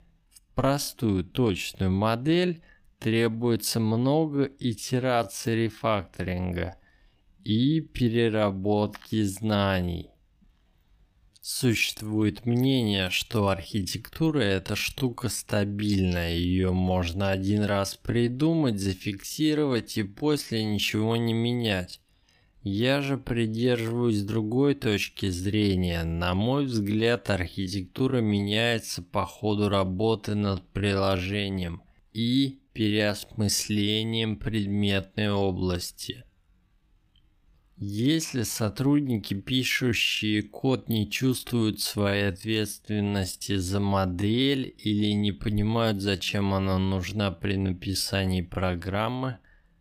в простую точную модель, требуется много итераций рефакторинга и переработки знаний. Существует мнение, что архитектура – это штука стабильная, ее можно один раз придумать, зафиксировать и после ничего не менять. Я же придерживаюсь другой точки зрения. На мой взгляд, архитектура меняется по ходу работы над приложением и переосмыслением предметной области. Если сотрудники, пишущие код, не чувствуют своей ответственности за модель или не понимают, зачем она нужна при написании программы,